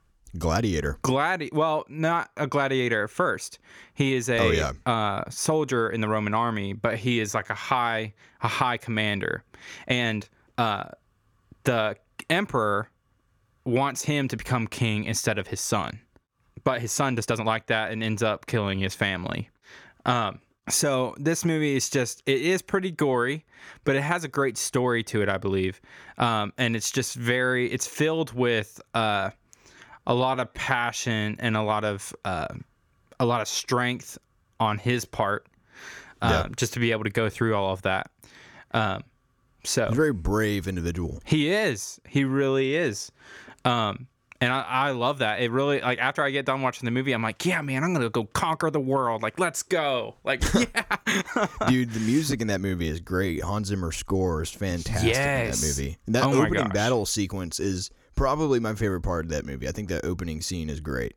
gladiator. Gladi- well, not a gladiator at first. He is a oh, yeah. uh, soldier in the Roman army, but he is like a high, a high commander, and uh, the emperor wants him to become king instead of his son. But his son just doesn't like that and ends up killing his family um so this movie is just it is pretty gory but it has a great story to it i believe um and it's just very it's filled with uh a lot of passion and a lot of uh a lot of strength on his part um, yep. just to be able to go through all of that um so He's a very brave individual he is he really is um and I, I love that it really like after i get done watching the movie i'm like yeah man i'm gonna go conquer the world like let's go like yeah dude the music in that movie is great hans zimmer's score is fantastic yes. in that movie and that oh opening my battle sequence is probably my favorite part of that movie i think that opening scene is great